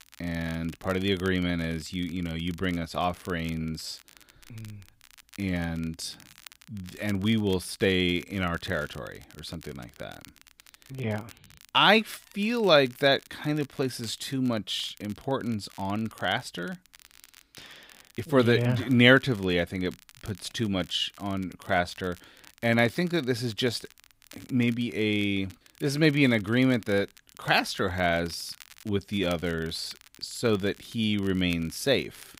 and part of the agreement is you you know you bring us offerings mm. and and we will stay in our territory or something like that yeah I feel like that kind of places too much importance on Craster. For yeah. the narratively, I think it puts too much on Craster, and I think that this is just maybe a this is maybe an agreement that Craster has with the others so that he remains safe.